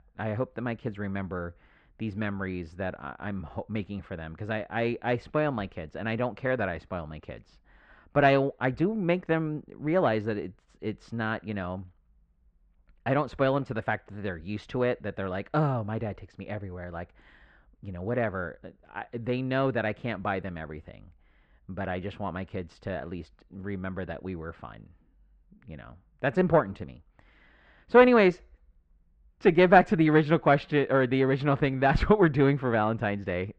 I hope that my kids remember these memories that I'm making for them because I, I, I spoil my kids and I don't care that I spoil my kids. but I, I do make them realize that it's it's not you know, I don't spoil them to the fact that they're used to it. That they're like, oh, my dad takes me everywhere. Like, you know, whatever. I, they know that I can't buy them everything, but I just want my kids to at least remember that we were fun. You know, that's important to me. So, anyways, to get back to the original question or the original thing, that's what we're doing for Valentine's Day.